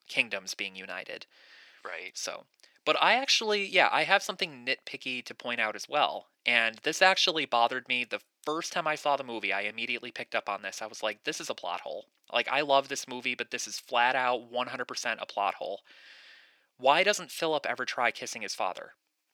kingdoms being united. Right. So, but I actually, yeah, I have something nitpicky to point out as well. And this actually bothered me the first time I saw the movie. I immediately picked up on this. I was like, this is a plot hole. Like, I love this movie, but this is flat out 100% a plot hole. Why doesn't Philip ever try kissing his father?